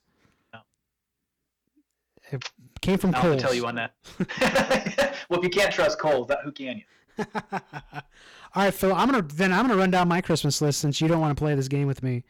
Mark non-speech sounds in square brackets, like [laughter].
No. it came from Cole to tell you on that. [laughs] [laughs] well, if you can't trust Cole, who can you? [laughs] All right, Phil, I'm going to, then I'm going to run down my Christmas list since you don't want to play this game with me.